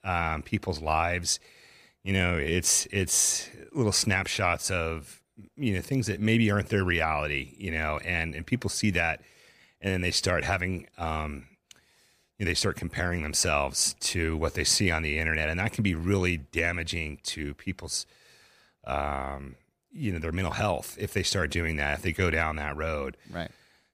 um, people's lives you know it's it's little snapshots of you know things that maybe aren't their reality you know and and people see that and then they start having, um, you know, they start comparing themselves to what they see on the internet, and that can be really damaging to people's, um, you know, their mental health if they start doing that if they go down that road. Right.